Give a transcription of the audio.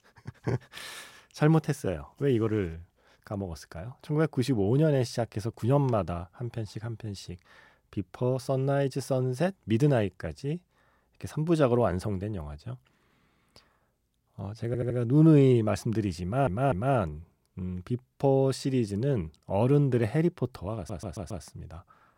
잘못했어요. 왜 이거를 까먹었을까요? 1995년에 시작해서 9년마다 한 편씩 한 편씩 비포, 선라이즈 선셋, 미드나잇까지 이렇게 3부작으로 완성된 영화죠. 어, 제가 누누이 말씀드리지만 비포 음, 시리즈는 어른들의 해리포터와 같습니다.